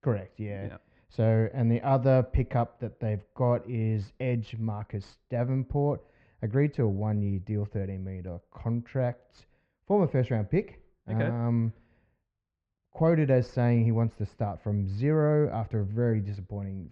Correct, yeah. yeah. So, and the other pickup that they've got is Edge Marcus Davenport, agreed to a one year deal, $13 meter contract, former first round pick. Okay. Um, quoted as saying he wants to start from zero after a very disappointing